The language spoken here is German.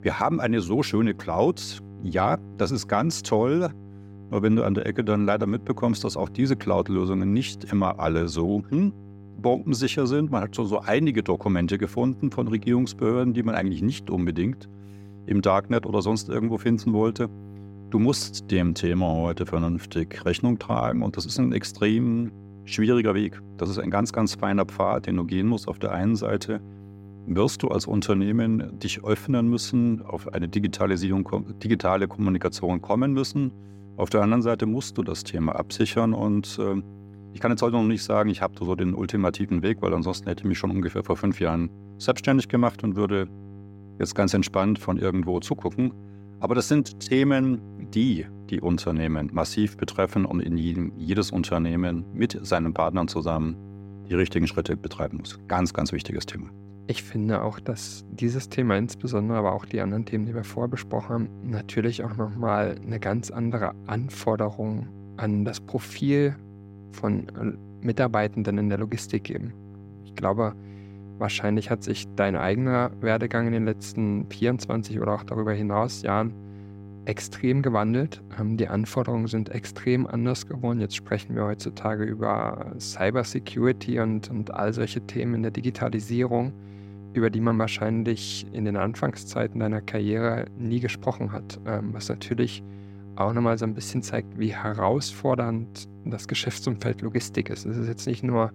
Wir haben eine so schöne Cloud. Ja, das ist ganz toll, nur wenn du an der Ecke dann leider mitbekommst, dass auch diese Cloud-Lösungen nicht immer alle so hm, bombensicher sind. Man hat schon so einige Dokumente gefunden von Regierungsbehörden, die man eigentlich nicht unbedingt im Darknet oder sonst irgendwo finden wollte. Du musst dem Thema heute vernünftig Rechnung tragen. Und das ist ein extrem schwieriger Weg. Das ist ein ganz, ganz feiner Pfad, den du gehen musst auf der einen Seite. Wirst du als Unternehmen dich öffnen müssen auf eine Digitalisierung, digitale Kommunikation kommen müssen. Auf der anderen Seite musst du das Thema absichern und äh, ich kann jetzt heute noch nicht sagen, ich habe so den ultimativen Weg, weil ansonsten hätte ich mich schon ungefähr vor fünf Jahren selbstständig gemacht und würde jetzt ganz entspannt von irgendwo zugucken. Aber das sind Themen, die die Unternehmen massiv betreffen und in jedem jedes Unternehmen mit seinen Partnern zusammen die richtigen Schritte betreiben muss. Ganz ganz wichtiges Thema. Ich finde auch, dass dieses Thema insbesondere, aber auch die anderen Themen, die wir vorher besprochen haben, natürlich auch nochmal eine ganz andere Anforderung an das Profil von Mitarbeitenden in der Logistik geben. Ich glaube, wahrscheinlich hat sich dein eigener Werdegang in den letzten 24 oder auch darüber hinaus Jahren extrem gewandelt. Die Anforderungen sind extrem anders geworden. Jetzt sprechen wir heutzutage über Cybersecurity und, und all solche Themen in der Digitalisierung. Über die man wahrscheinlich in den Anfangszeiten deiner Karriere nie gesprochen hat. Was natürlich auch nochmal so ein bisschen zeigt, wie herausfordernd das Geschäftsumfeld Logistik ist. Es ist jetzt nicht nur,